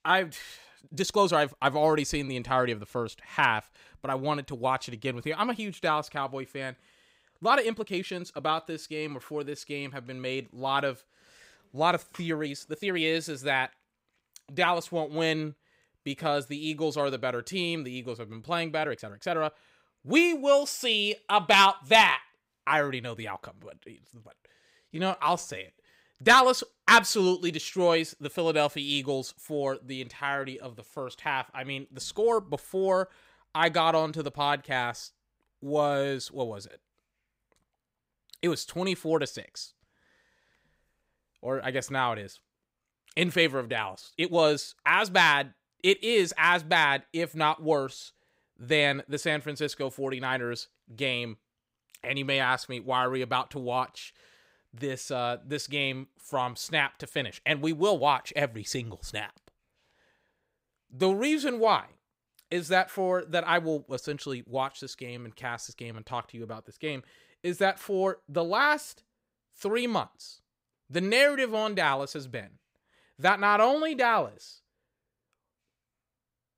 I've disclosure. I've I've already seen the entirety of the first half, but I wanted to watch it again with you. I'm a huge Dallas Cowboy fan. A lot of implications about this game or for this game have been made. Lot of lot of theories. The theory is is that Dallas won't win because the Eagles are the better team. The Eagles have been playing better, etc., etc., et, cetera, et cetera. We will see about that. I already know the outcome, but, but you know, I'll say it. Dallas absolutely destroys the Philadelphia Eagles for the entirety of the first half. I mean, the score before I got onto the podcast was what was it? It was 24 to 6. Or I guess now it is in favor of Dallas. It was as bad. It is as bad, if not worse than the san francisco 49ers game and you may ask me why are we about to watch this, uh, this game from snap to finish and we will watch every single snap the reason why is that for that i will essentially watch this game and cast this game and talk to you about this game is that for the last three months the narrative on dallas has been that not only dallas